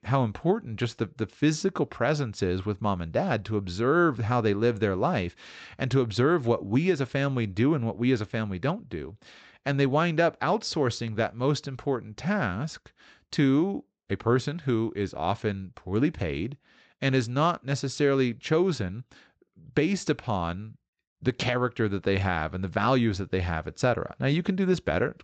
how important just the, the physical presence is with mom and dad to observe how they live their life and to observe what we as a family do and what we as a family don't do. And they wind up outsourcing that most important task to a person who is often poorly paid and is not necessarily chosen based upon. The character that they have and the values that they have, et cetera. Now you can do this better: